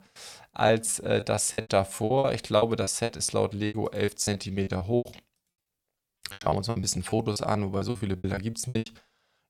als äh, das Set davor. Ich glaube, das Set ist laut Lego 11 cm hoch. Schauen wir uns mal ein bisschen Fotos an, wobei so viele Bilder gibt es nicht.